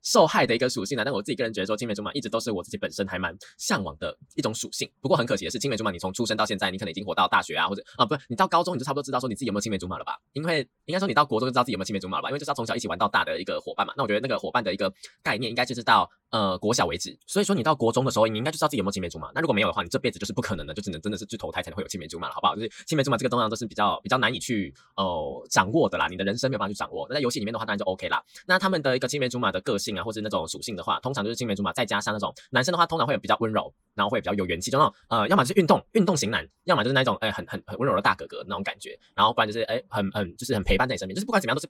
受害的一个属性啊。但我自己个人觉得说，青梅竹马一直都是我自己本身还蛮向往的一种属性。不过很可惜的是，青梅竹马，你从出生到现在，你可能已经活到大学啊，或者啊，不是，你到高中你就差不多知道说你自己有没有青梅竹马了吧？因为应该说你到国中就知道自己有没有青梅竹马了吧？因为就是要从小一起玩到大的一个伙伴嘛。那我觉得那个伙伴的一个概念应该就是到。呃，国小为止，所以说你到国中的时候，你应该就知道自己有没有青梅竹马。那如果没有的话，你这辈子就是不可能的，就只能真的是去投胎才能会有青梅竹马了，好不好？就是青梅竹马这个东西都是比较比较难以去哦、呃、掌握的啦，你的人生没有办法去掌握。那在游戏里面的话，当然就 OK 啦。那他们的一个青梅竹马的个性啊，或是那种属性的话，通常就是青梅竹马再加上那种男生的话，通常会有比较温柔，然后会比较有元气，就那种。呃，要么就是运动运动型男，要么就是那一种，欸、很很很温柔的大哥哥那种感觉，然后不然就是，哎、欸，很很、嗯、就是很陪伴在你身边，就是不管怎么样都是